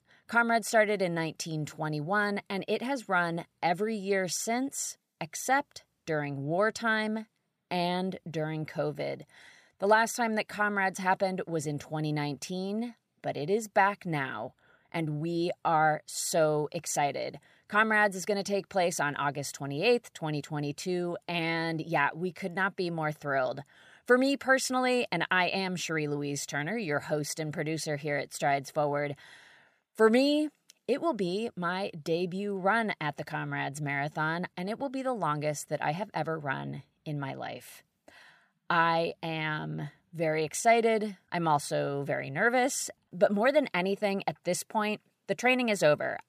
Comrades started in 1921 and it has run every year since, except during wartime and during COVID. The last time that Comrades happened was in 2019, but it is back now. And we are so excited. Comrades is gonna take place on August 28th, 2022. And yeah, we could not be more thrilled. For me personally, and I am Cherie Louise Turner, your host and producer here at Strides Forward. For me, it will be my debut run at the Comrades Marathon, and it will be the longest that I have ever run in my life. I am very excited, I'm also very nervous. But more than anything, at this point, the training is over.